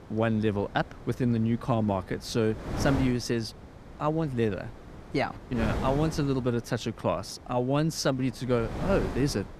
one level up within the new car market, so somebody who says, I want leather. Yeah. You know, I want a little bit of touch of class. I want somebody to go, oh, there's a